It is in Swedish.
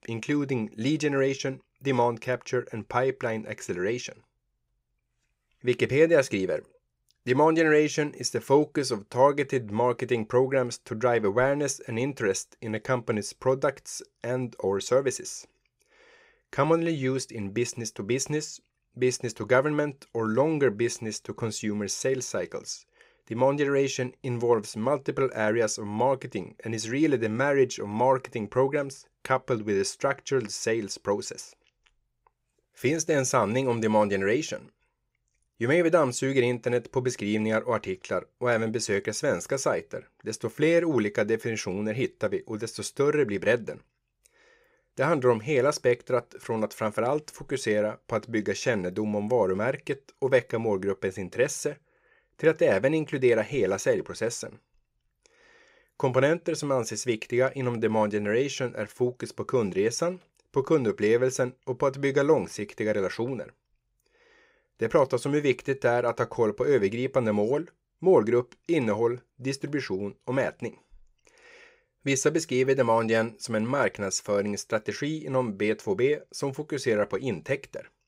including lead generation, demand capture, and pipeline acceleration. Wikipedia skriver: Demand generation is the focus of targeted marketing programs to drive awareness and interest in a company's products and or services. Commonly used in business-to-business, business-to-government, or longer business-to-consumer sales cycles. Demand Generation involves multiple areas of marketing and is really the marriage of marketing programs coupled with a structured sales process. Finns det en sanning om Demand Generation? Ju mer vi dammsuger internet på beskrivningar och artiklar och även besöker svenska sajter, desto fler olika definitioner hittar vi och desto större blir bredden. Det handlar om hela spektrat från att framförallt fokusera på att bygga kännedom om varumärket och väcka målgruppens intresse till att även inkludera hela säljprocessen. Komponenter som anses viktiga inom Demand Generation är fokus på kundresan, på kundupplevelsen och på att bygga långsiktiga relationer. Det pratas om hur viktigt det är att ha koll på övergripande mål, målgrupp, innehåll, distribution och mätning. Vissa beskriver Demand igen som en marknadsföringsstrategi inom B2B som fokuserar på intäkter.